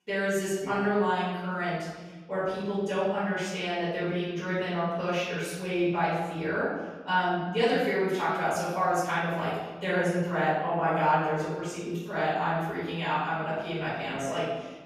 there is this yeah. underlying current where people don't understand that they're being driven or pushed or swayed by fear um the other fear we've talked about so far is kind of like there is a threat oh my god there's a perceived threat i'm freaking out i'm gonna pee in my pants right. like that's